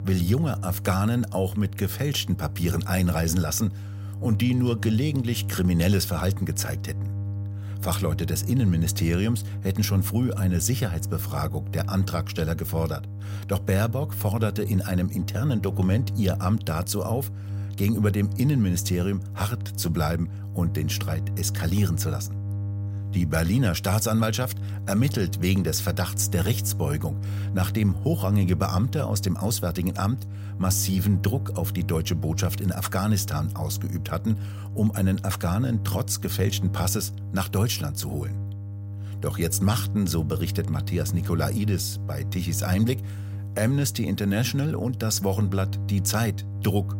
will junge Afghanen auch mit gefälschten Papieren einreisen lassen und die nur gelegentlich kriminelles Verhalten gezeigt hätten. Fachleute des Innenministeriums hätten schon früh eine Sicherheitsbefragung der Antragsteller gefordert, doch Baerbock forderte in einem internen Dokument ihr Amt dazu auf, gegenüber dem Innenministerium hart zu bleiben und den Streit eskalieren zu lassen. Die Berliner Staatsanwaltschaft ermittelt wegen des Verdachts der Rechtsbeugung, nachdem hochrangige Beamte aus dem Auswärtigen Amt massiven Druck auf die deutsche Botschaft in Afghanistan ausgeübt hatten, um einen Afghanen trotz gefälschten Passes nach Deutschland zu holen. Doch jetzt machten so berichtet Matthias Nikolaides bei Tichys Einblick, Amnesty International und das Wochenblatt Die Zeit Druck